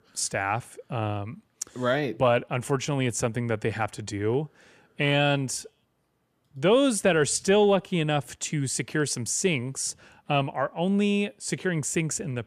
staff um, right but unfortunately it's something that they have to do and those that are still lucky enough to secure some sinks um, are only securing sinks in the